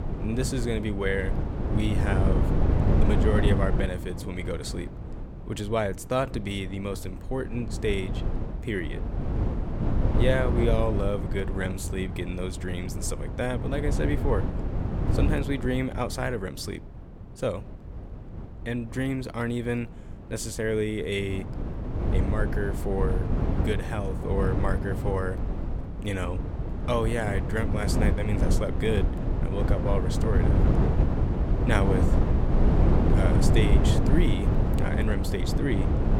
And this is going to be where we have the majority of our benefits when we go to sleep. Which is why it's thought to be the most important stage, period. Yeah, we all love a good REM sleep, getting those dreams and stuff like that. But like I said before, sometimes we dream outside of REM sleep. So, and dreams aren't even necessarily a a marker for good health or marker for you know oh yeah i dreamt last night that means i slept good and i woke up all restorative now with uh stage three uh nrem stage three